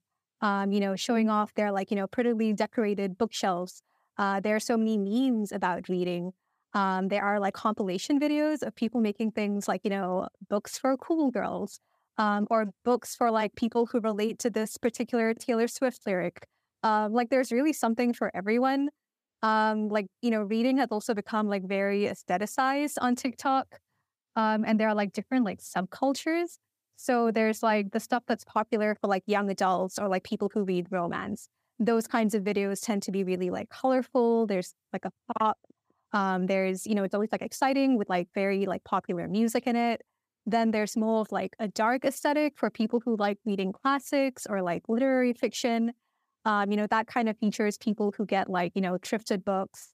um, you know, showing off their like, you know, prettily decorated bookshelves. Uh, there are so many memes about reading. Um, there are like compilation videos of people making things like, you know, books for cool girls. Um, or books for like people who relate to this particular taylor swift lyric um, like there's really something for everyone um, like you know reading has also become like very aestheticized on tiktok um, and there are like different like subcultures so there's like the stuff that's popular for like young adults or like people who read romance those kinds of videos tend to be really like colorful there's like a pop um, there's you know it's always like exciting with like very like popular music in it Then there's more of like a dark aesthetic for people who like reading classics or like literary fiction, Um, you know. That kind of features people who get like you know thrifted books,